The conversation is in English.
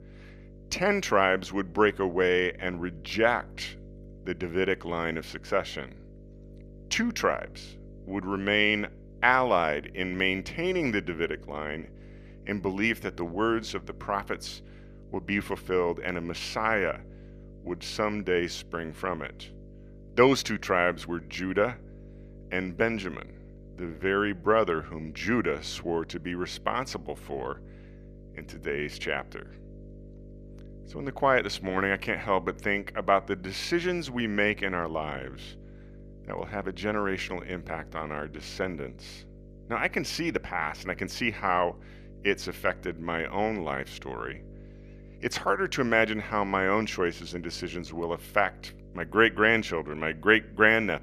ten tribes would break away and reject the Davidic line of succession. Two tribes would remain allied in maintaining the Davidic line in belief that the words of the prophets would be fulfilled and a messiah would someday spring from it those two tribes were judah and benjamin the very brother whom judah swore to be responsible for in today's chapter so in the quiet this morning i can't help but think about the decisions we make in our lives that will have a generational impact on our descendants now i can see the past and i can see how it's affected my own life story. It's harder to imagine how my own choices and decisions will affect my great grandchildren, my great